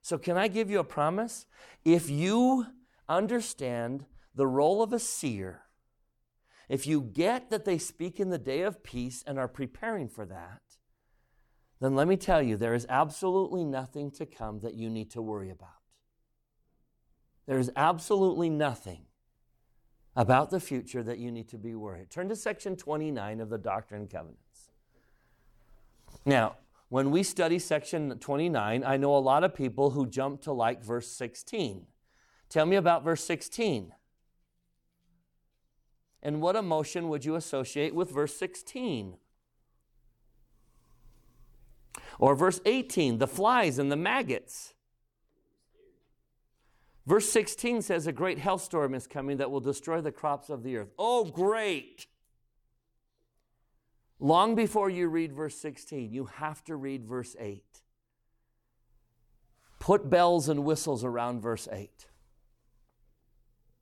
So, can I give you a promise? If you understand the role of a seer, if you get that they speak in the day of peace and are preparing for that then let me tell you there is absolutely nothing to come that you need to worry about there is absolutely nothing about the future that you need to be worried turn to section 29 of the doctrine and covenants now when we study section 29 i know a lot of people who jump to like verse 16 tell me about verse 16 and what emotion would you associate with verse 16? Or verse 18, the flies and the maggots. Verse 16 says, A great health storm is coming that will destroy the crops of the earth. Oh, great! Long before you read verse 16, you have to read verse 8. Put bells and whistles around verse 8.